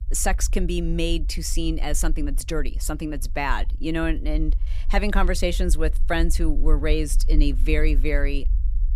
Sex can be made to seem as something that's dirty, something that's bad, you know. And, and having conversations with friends who were raised in a very, very